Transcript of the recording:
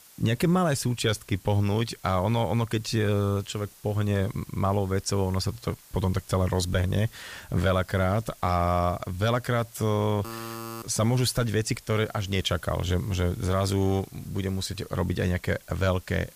nejaké malé súčiastky pohnúť a ono, ono keď človek pohne malou vecou, ono sa to potom tak celé rozbehne veľakrát a veľakrát sa môžu stať veci, ktoré až nečakal, že, že zrazu bude musieť robiť aj nejaké veľké